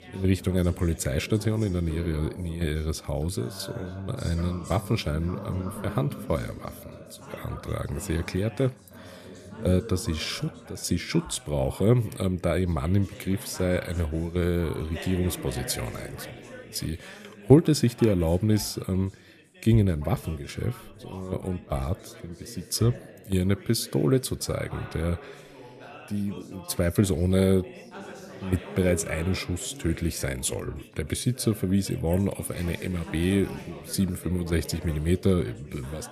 in Richtung einer Polizeistation in der Nähe, Nähe ihres Hauses, um einen Waffenschein ähm, für Handfeuerwaffen zu beantragen. Sie erklärte, äh, dass, sie Schu- dass sie Schutz brauche, äh, da ihr Mann im Begriff sei, eine hohe Regierungsposition einzunehmen. Sie holte sich die Erlaubnis, äh, ging in ein Waffengeschäft äh, und bat den Besitzer, ihr eine Pistole zu zeigen, der die zweifelsohne mit bereits einem Schuss tödlich sein soll. Der Besitzer verwies Yvonne auf eine MAB 765 mm. Was